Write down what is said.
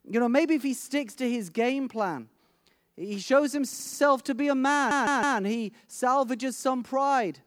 you know maybe if he sticks to his game plan he shows himself to be a man he salvages some pride